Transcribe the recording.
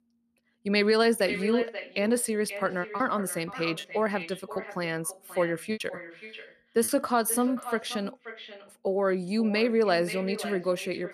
You may realize that you." and a serious partner aren't on the same page or have difficult plans for your future this could cause some friction or you may realize you'll need to negotiate your